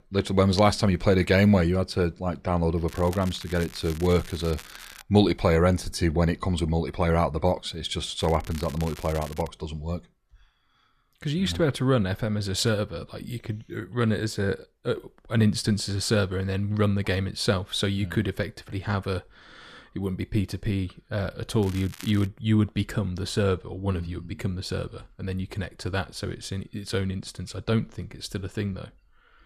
little, when was the last time you played a game where you had to like download other programs to get it to work as a multiplayer entity? When it comes with multiplayer out of the box, it's just so happens that the multiplayer out of the box doesn't work. Because you used yeah. to be able to run FM as a server, like you could run it as a, an instance as a server and then run the game itself, so you yeah. could effectively have a it wouldn't be P two P at all. You you would you would become the server, or one of you would become the server, and then you connect to that. So it's in its own instance. I don't think it's still a thing though.